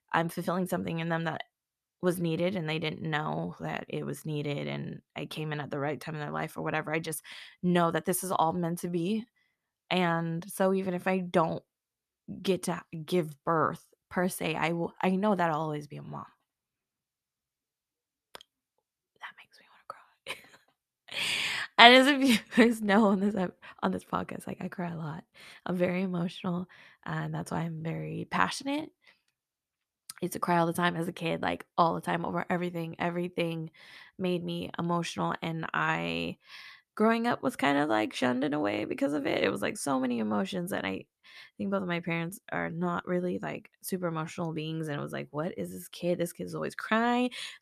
I'm fulfilling something in them that was needed, and they didn't know that it was needed, and I came in at the right time in their life or whatever. I just know that this is all meant to be, and so even if I don't get to give birth per se, I will. I know that I'll always be a mom. That makes me want to cry. and as if you guys know on this on this podcast, like I cry a lot. I'm very emotional and that's why i'm very passionate it's a cry all the time as a kid like all the time over everything everything made me emotional and i growing up was kind of like shunned in a way because of it it was like so many emotions and i think both of my parents are not really like super emotional beings and it was like what is this kid this kid is always crying